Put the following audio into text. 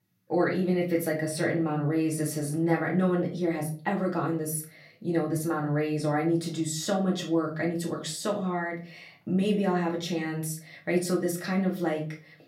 or even if it's like a certain amount of raise this has never no one here has ever gotten this you know this amount of raise or i need to do so much work i need to work so hard maybe i'll have a chance right so this kind of like